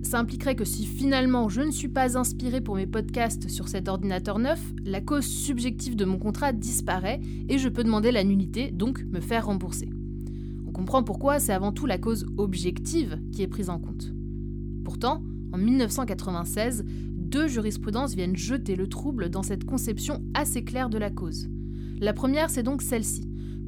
ça impliquerait que si finalement je ne suis pas inspiré pour mes podcasts sur cet ordinateur neuf, la cause subjective de mon contrat disparaît et je peux demander la nullité, donc me faire rembourser. On comprend pourquoi c'est avant tout la cause objective qui est prise en compte. Pourtant, en 1996, deux jurisprudences viennent jeter le trouble dans cette conception assez claire de la cause. La première, c'est donc celle-ci